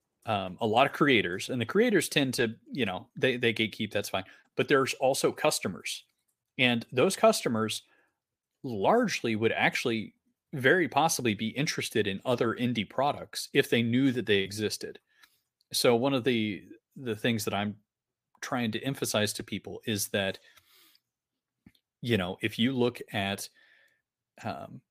um, a lot of creators and the creators tend to, you know, they, they gatekeep that's fine, but there's also customers and those customers largely would actually very possibly be interested in other indie products if they knew that they existed. So one of the, the things that I'm trying to emphasize to people is that, you know, if you look at, um,